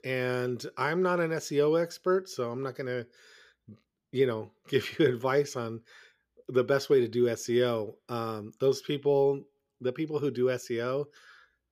and i'm not an seo expert so i'm not going to you know give you advice on the best way to do seo um, those people the people who do SEO,